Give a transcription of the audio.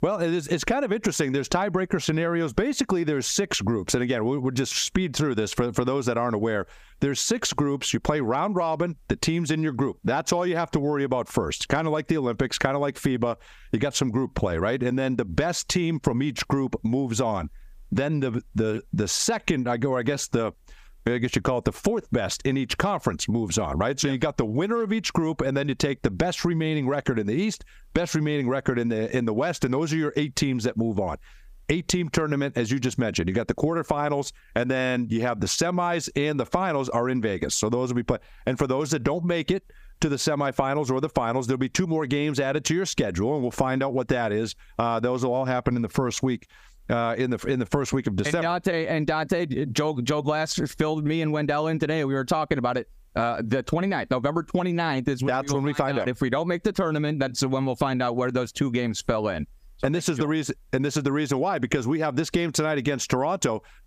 Well, it is it's kind of interesting. There's tiebreaker scenarios. Basically, there's six groups. And again, we would we'll just speed through this for for those that aren't aware. There's six groups. You play round robin, the team's in your group. That's all you have to worry about first. Kind of like the Olympics, kinda of like FIBA. You got some group play, right? And then the best team from each group moves on. Then the the the second, I go, I guess the I guess you call it the fourth best in each conference moves on, right? So yeah. you got the winner of each group, and then you take the best remaining record in the East, best remaining record in the in the West, and those are your eight teams that move on. Eight team tournament, as you just mentioned. You got the quarterfinals, and then you have the semis, and the finals are in Vegas. So those will be put. Play- and for those that don't make it to the semifinals or the finals, there'll be two more games added to your schedule, and we'll find out what that is. Uh, those will all happen in the first week. Uh, in the in the first week of december and dante, and dante joe joe glass filled me and wendell in today we were talking about it uh the 29th november 29th is when, that's we, when find we find out. out if we don't make the tournament that's when we'll find out where those two games fell in so and this is joe. the reason and this is the reason why because we have this game tonight against toronto